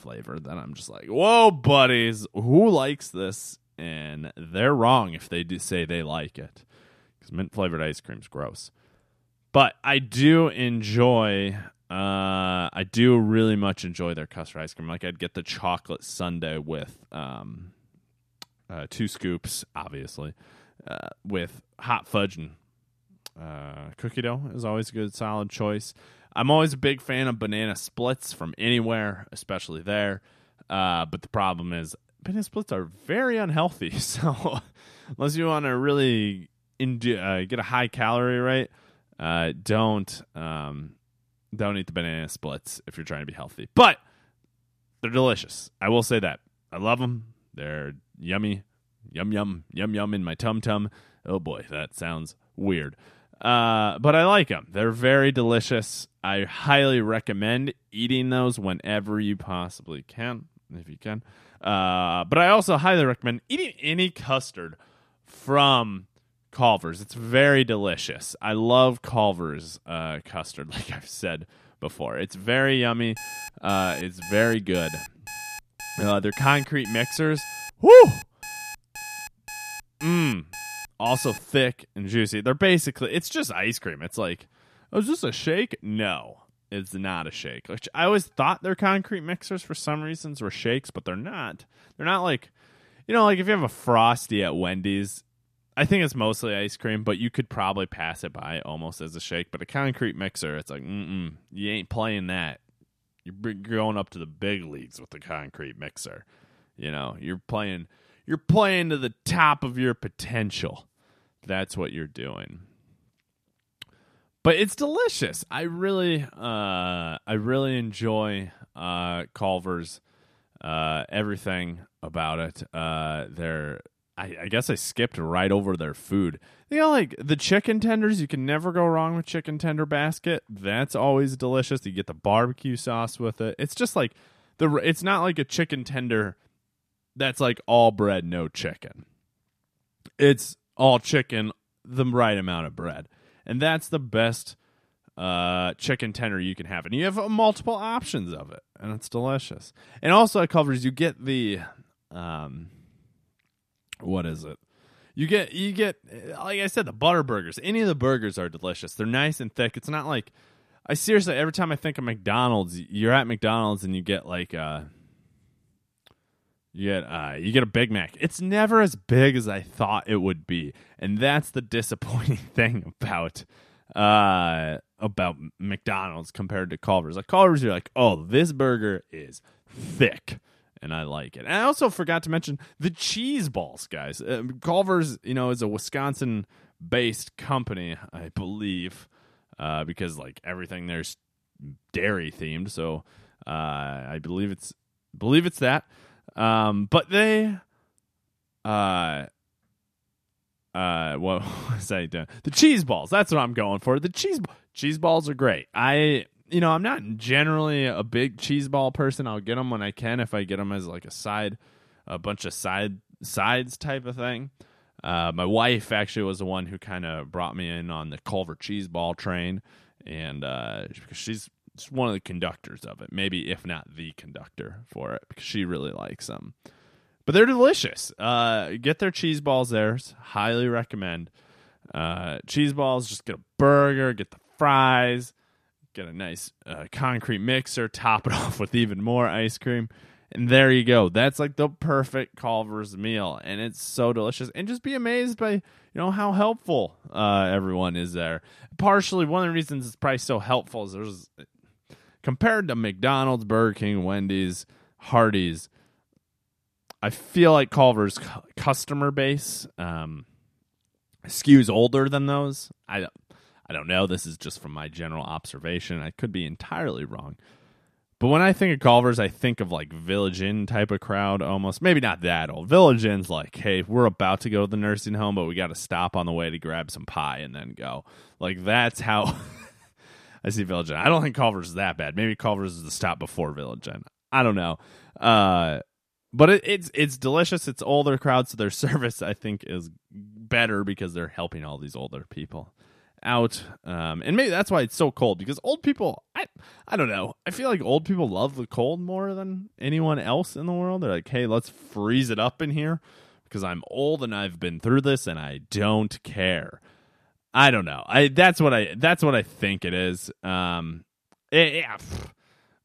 Then I'm just like, whoa, buddies, who likes this? And they're wrong if they do say they like it because mint flavored ice cream is gross. But I do enjoy, uh, I do really much enjoy their custard ice cream. Like I'd get the chocolate sundae with um, uh, two scoops, obviously. Uh, with hot fudge and uh, cookie dough is always a good solid choice. I'm always a big fan of banana splits from anywhere, especially there uh, but the problem is banana splits are very unhealthy so unless you want to really- in- uh, get a high calorie rate uh, don't um, don't eat the banana splits if you're trying to be healthy but they're delicious. I will say that I love them they're yummy. Yum yum yum yum in my tum tum, oh boy, that sounds weird, uh, but I like them. They're very delicious. I highly recommend eating those whenever you possibly can, if you can. Uh, but I also highly recommend eating any custard from Culver's. It's very delicious. I love Culver's uh, custard, like I've said before. It's very yummy. Uh, it's very good. Uh, they're concrete mixers. Whoo mmm also thick and juicy they're basically it's just ice cream it's like oh is this a shake no it's not a shake Which i always thought they're concrete mixers for some reasons were shakes but they're not they're not like you know like if you have a frosty at wendy's i think it's mostly ice cream but you could probably pass it by almost as a shake but a concrete mixer it's like mm-mm you ain't playing that you're going up to the big leagues with the concrete mixer you know you're playing you're playing to the top of your potential that's what you're doing but it's delicious i really uh, i really enjoy uh, culver's uh, everything about it uh they I, I guess i skipped right over their food They you know like the chicken tenders you can never go wrong with chicken tender basket that's always delicious you get the barbecue sauce with it it's just like the it's not like a chicken tender that's like all bread, no chicken. it's all chicken, the right amount of bread, and that's the best uh chicken tender you can have and you have multiple options of it, and it's delicious and also it covers you get the um what is it you get you get like I said, the butter burgers, any of the burgers are delicious, they're nice and thick it's not like i seriously every time I think of McDonald's, you're at McDonald's and you get like uh you get, uh, you get a Big Mac. It's never as big as I thought it would be, and that's the disappointing thing about uh, about McDonald's compared to Culver's. Like Culver's, you're like, oh, this burger is thick, and I like it. And I also forgot to mention the cheese balls, guys. Uh, Culver's, you know, is a Wisconsin-based company, I believe, uh, because like everything there's dairy-themed. So uh, I believe it's believe it's that. Um, but they, uh, uh, what was I say the cheese balls? That's what I'm going for. The cheese cheese balls are great. I, you know, I'm not generally a big cheese ball person. I'll get them when I can. If I get them as like a side, a bunch of side sides type of thing. Uh, my wife actually was the one who kind of brought me in on the Culver cheese ball train, and because uh, she's. It's one of the conductors of it, maybe if not the conductor for it, because she really likes them. But they're delicious. Uh, get their cheese balls there. Highly recommend uh, cheese balls. Just get a burger, get the fries, get a nice uh, concrete mixer, top it off with even more ice cream, and there you go. That's like the perfect Culver's meal, and it's so delicious. And just be amazed by you know how helpful uh, everyone is there. Partially, one of the reasons it's probably so helpful is there's. Compared to McDonald's, Burger King, Wendy's, Hardee's, I feel like Culver's customer base um, skews older than those. I don't, I don't know. This is just from my general observation. I could be entirely wrong. But when I think of Culver's, I think of like Village Inn type of crowd almost. Maybe not that old. Village Inn's like, hey, we're about to go to the nursing home, but we got to stop on the way to grab some pie and then go. Like that's how. i see villagen i don't think culvers is that bad maybe culvers is the stop before villagen i don't know uh, but it, it's it's delicious it's older crowds so their service i think is better because they're helping all these older people out um, and maybe that's why it's so cold because old people I i don't know i feel like old people love the cold more than anyone else in the world they're like hey let's freeze it up in here because i'm old and i've been through this and i don't care I don't know. I that's what I that's what I think it is. Um yeah. Pfft,